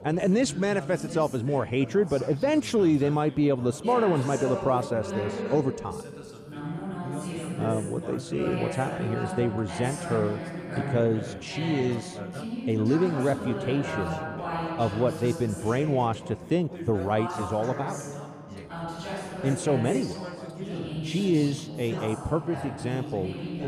and, and this manifests itself as more hatred, but eventually they might be able the smarter ones might be able to process this over time. Uh, what they see and what's happening here is they resent her because she is a living refutation of what they've been brainwashed to think the right is all about in so many ways. She is a, a perfect example.